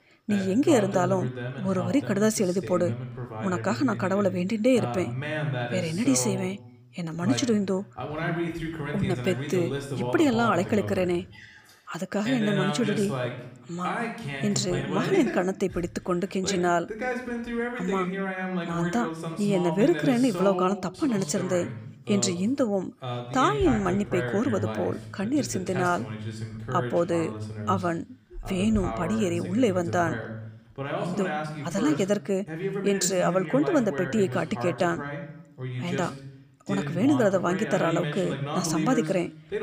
நீ எங்கே இருந்தாலும் ஒருவரி கடுதாசி எழுதி போடு உனக்காக நான் கடவுளை வேண்டிகிட்டே இருப்பேன் வேற என்னடி செய்வேன் என்னை மன்னிச்சிடு இந்தோ உன்னை பெத்து இப்படியெல்லாம் அழைக்கழுக்கிறேனே அதுக்காக என்ன மன்னிச்சிடுடி அம்மா என்று மகளின் கண்ணத்தை பிடித்து கொண்டு கெஞ்சினாள் அம்மா நான் தான் நீ என்ன வெறுக்கிறேன்னு இவ்வளோ காலம் தப்பாக நினச்சிருந்தேன் என்று இந்துவும் தாயின் மன்னிப்பை கோருவது போல் கண்ணீர் சிந்தினாள் அப்போது அவன் வேணும் படியேறி உள்ளே வந்தான் இந்து அதெல்லாம் எதற்கு என்று அவள் கொண்டு வந்த பெட்டியை காட்டி கேட்டான் வேண்டாம் உனக்கு வேணுங்கிறத வாங்கி தர அளவுக்கு நான்